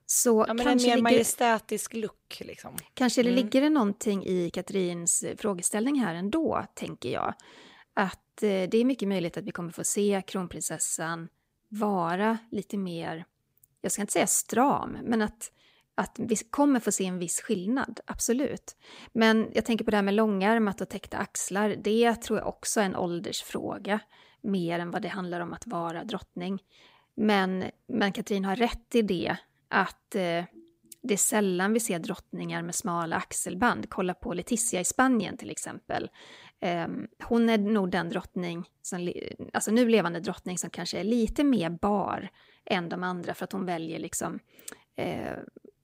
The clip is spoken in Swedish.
Så ja, men en mer ligger, majestätisk look. Liksom. Kanske mm. det ligger det någonting i Katrins frågeställning här ändå, tänker jag. Att eh, det är mycket möjligt att vi kommer få se kronprinsessan vara lite mer, jag ska inte säga stram, men att att vi kommer få se en viss skillnad, absolut. Men jag tänker på det här med långarmat och täckta axlar. Det tror jag också är en åldersfråga, mer än vad det handlar om att vara drottning. Men, men Katrin har rätt i det, att eh, det är sällan vi ser drottningar med smala axelband. Kolla på Letizia i Spanien, till exempel. Eh, hon är nog den drottning, som, alltså nu levande drottning som kanske är lite mer bar än de andra, för att hon väljer liksom... Eh,